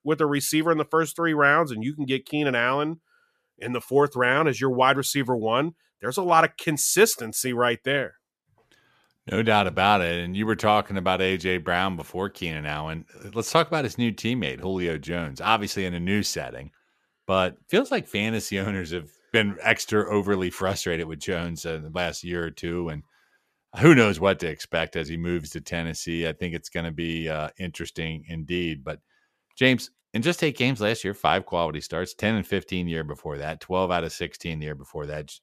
with a receiver in the first three rounds and you can get Keenan Allen in the fourth round as your wide receiver one, there's a lot of consistency right there. No doubt about it. And you were talking about AJ Brown before Keenan Allen. Let's talk about his new teammate, Julio Jones, obviously in a new setting. But feels like fantasy owners have been extra overly frustrated with Jones in the last year or two. And when- who knows what to expect as he moves to Tennessee? I think it's going to be uh, interesting indeed. But James, and just take games last year, five quality starts. Ten and fifteen the year before that, twelve out of sixteen the year before that.